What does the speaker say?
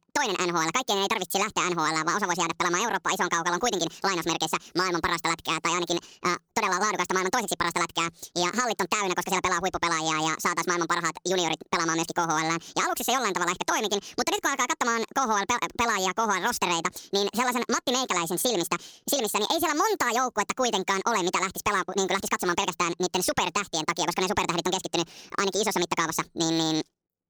Toinen NHL. Kaikkien ei tarvitsisi lähteä NHL, vaan osa voisi jäädä pelaamaan Eurooppaa isoon kaukaloon, kuitenkin lainausmerkeissä maailman parasta lätkää tai ainakin... Uh, todella laadukasta, maailman toiseksi parasta lätkää ja hallit on täynnä, koska siellä pelaa huippupelaajia ja saataisiin maailman parhaat juniorit pelaamaan myöskin KHLään. Ja aluksi se jollain tavalla ehkä toimikin, mutta nyt kun alkaa katsomaan KHL-pelaajia, KHL-rostereita, niin sellaisen Matti Meikäläisen silmistä silmissä, niin ei siellä montaa joukkuetta kuitenkaan ole, mitä lähtisi, pelaa, niin lähtisi katsomaan pelkästään niiden supertähtien takia, koska ne supertähdit on keskittynyt ainakin isossa mittakaavassa niin, niin,